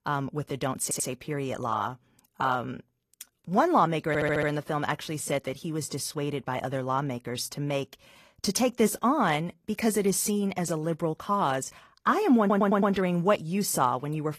um, with the don't say period law. Um, one lawmaker in the film actually said that he was dissuaded by other lawmakers to, make, to take this on because it is seen as a liberal cause i am wondering what you saw when you were